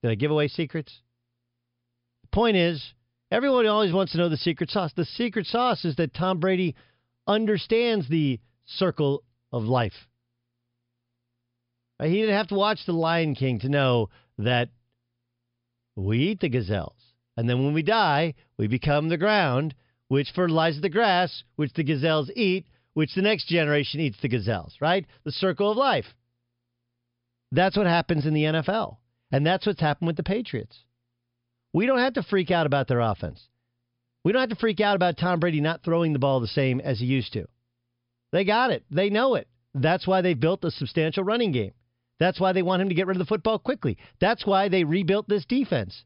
Did I give away secrets? The point is, everyone always wants to know the secret sauce. The secret sauce is that Tom Brady understands the circle of life he didn't have to watch the lion king to know that we eat the gazelles. and then when we die, we become the ground, which fertilizes the grass, which the gazelles eat, which the next generation eats the gazelles, right? the circle of life. that's what happens in the nfl. and that's what's happened with the patriots. we don't have to freak out about their offense. we don't have to freak out about tom brady not throwing the ball the same as he used to. they got it. they know it. that's why they built a substantial running game. That's why they want him to get rid of the football quickly. That's why they rebuilt this defense.